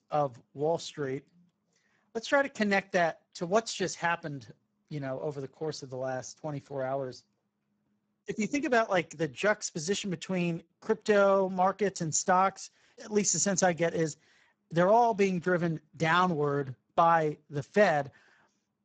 of Wall Street, let's try to connect that to what's just happened. You know, over the course of the last twenty-four hours. If you think about like the juxtaposition between crypto markets and stocks, at least the sense I get is they're all being driven downward by the Fed.